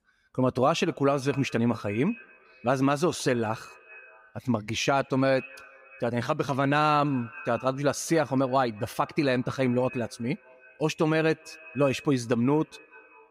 כלומר, את רואה שלכולם זה איך משתנים החיים, ואז מה זה עושה לך? את מרגישה, את אומרת, את יודעת, אני הולכת בכוונה, את יודעת, בשביל השיח אומר וואי, דפקתי להם את החיים לא רק לעצמי, או שאת אומרת, לא, יש פה הזדמנות